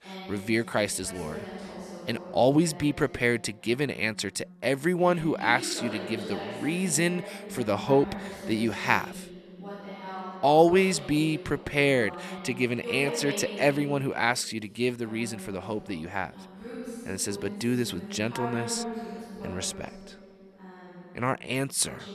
revere Christ as Lord and always be prepared to give an answer to everyone who asks you to give the reason for the hope that you have." Always be prepared to give an answer to everyone who asks you to give the reason for the hope that you have. And it says, but do this with gentleness and respect. And our answer,